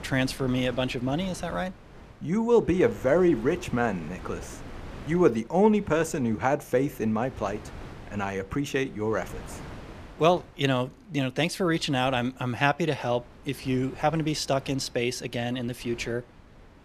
transfer me a bunch of money. Is that right? You will be a very rich man, Nicholas. You were the only person who had faith in my plight and i appreciate your efforts well you know, you know thanks for reaching out I'm, I'm happy to help if you happen to be stuck in space again in the future